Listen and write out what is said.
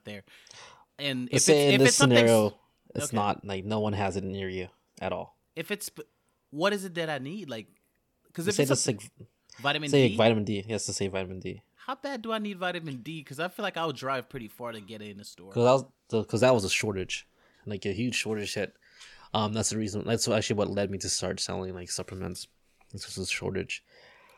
there. And let's if it's something, it's, scenario, it's okay. not like no one has it near you at all. If it's what is it that I need? Like, because if it's a like, vitamin, like vitamin, D? vitamin D. to say vitamin D. How bad do I need vitamin D? Because I feel like I would drive pretty far to get it in the store. Because because that, that was a shortage, like a huge shortage. Hit. Um, that's the reason. That's actually what led me to start selling like supplements. This was a shortage.